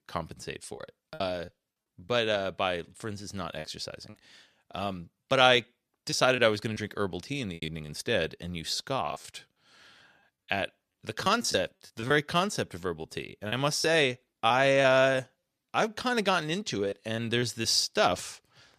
compensate for it. Uh but uh by for instance not exercising. Um but I decided I was going to drink herbal tea in the evening instead and you scoffed at the concept, the very concept of herbal tea, and I must say, I uh, I've kind of gotten into it. And there's this stuff